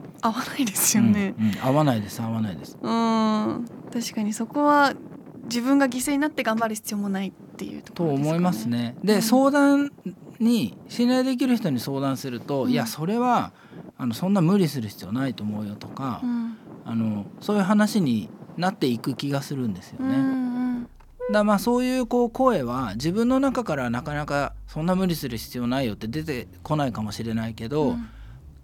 合わないですよね。うん、うん、合わないです、合わないです。うん、確かにそこは自分が犠牲になって頑張る必要もないっていうところです、ね。と思いますね。で、うん、相談に信頼できる人に相談すると、うん、いや、それは。あのそんな無理する必要ないと思うよとか、うん、あのそういう話になっていく気がするんですよね。うんうん、だまあそういうこう声は自分の中からなかなかそんな無理する必要ないよって出てこないかもしれないけど